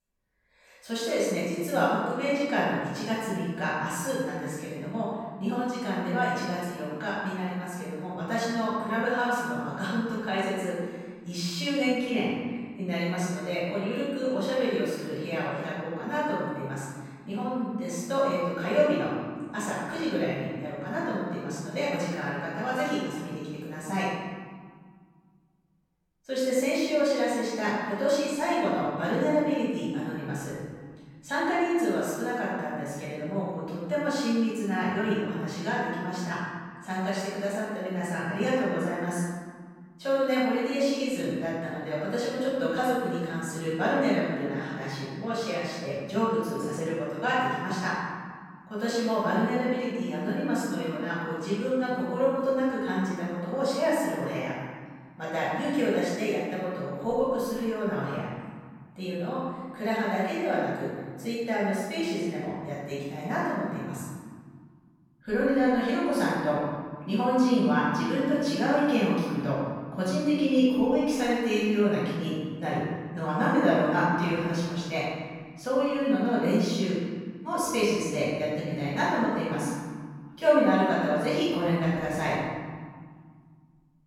。そしてですね、実は北米時間の1月3日、明日なんですけれども、日本時間では1月4日になりますけれども、私のクラブハウスのアカウント開設1周年記念、になりますので、こうゆるくおしゃべりをする部屋を開こうかなと思っています。日本ですとえっ、ー、と火曜日の朝9時ぐらいにやろうかなと思っていますので、お時間ある方はぜひ遊びに来てください。そして先週お知らせした今年最後のバルネラビリティあのです。参加人数は少なかったんですけれども、こうとっても親密な良いお話ができました。参加してくださった皆さんありがとうございます。ちょうどね、ホリデーシーズンだったので、私もちょっと家族に関するバルネラブルな話をシェアして、成仏させることができました。今年もバルネラビリティアノニマスのような、こう自分が心もとなく感じたことをシェアするお部屋、また勇気を出してやったことを報告するようなお部屋っていうのを、クラハだけではなく、ツイッターのスペーシズでもやっていきたいなと思っています。フロリダのひろこさんと日本人は自分と違う意見を聞くと、個人的に攻撃されているような気になるのは何でだろうなという話もして、そういうのの練習もスペーシーズでやってみたいなと思っています。興味のある方はぜひご連絡ください